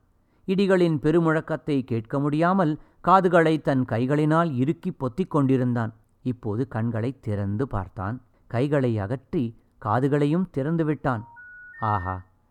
இடிகளின் பெருமுழக்கத்தை கேட்க முடியாமல் காதுகளை தன் கைகளினால் இறுக்கி பொத்திக் கொண்டிருந்தான் இப்போது கண்களைத் திறந்து பார்த்தான் கைகளை அகற்றி காதுகளையும் திறந்துவிட்டான் ஆஹா